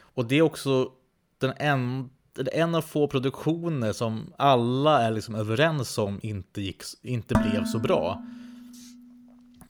Och det är också den en den av få produktioner som alla är liksom överens om inte, gick, inte blev så bra.